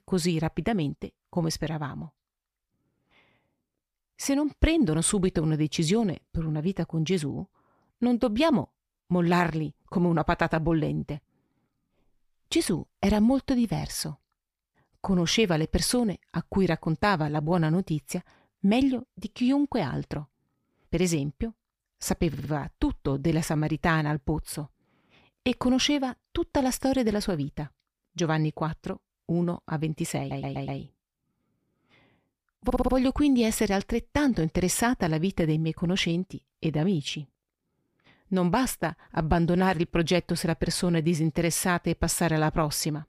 così rapidamente come speravamo. Se non prendono subito una decisione per una vita con Gesù, non dobbiamo mollarli come una patata bollente. Gesù era molto diverso. Conosceva le persone a cui raccontava la buona notizia meglio di chiunque altro. Per esempio, sapeva tutto della Samaritana al pozzo e conosceva tutta la storia della sua vita. Giovanni 4, 1 a 26. Voglio quindi essere altrettanto interessata alla vita dei miei conoscenti ed amici. Non basta abbandonare il progetto se la persona è disinteressata e passare alla prossima.